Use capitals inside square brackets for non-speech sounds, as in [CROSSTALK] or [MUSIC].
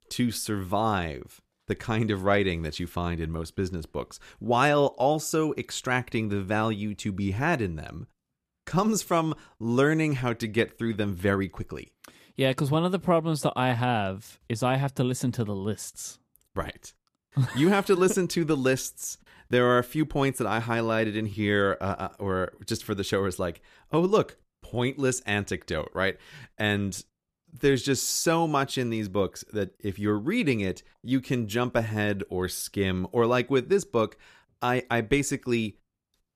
to survive the kind of writing that you find in most business books while also extracting the value to be had in them. Comes from learning how to get through them very quickly. Yeah, because one of the problems that I have is I have to listen to the lists. Right. [LAUGHS] you have to listen to the lists. There are a few points that I highlighted in here, uh, or just for the show, it's like, oh, look, pointless anecdote, right? And there's just so much in these books that if you're reading it, you can jump ahead or skim. Or like with this book, I, I basically